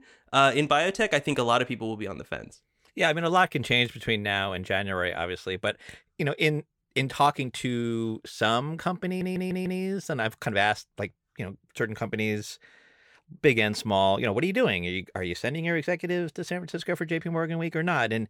in biotech, I think a lot of people will be on the fence. Yeah, I mean, a lot can change between now and January, obviously. But, you know, in in talking to some companies and I've kind of asked like, you know, certain companies, big and small, you know, what are you doing? Are you are you sending your executives to San Francisco for JP Morgan week or not? And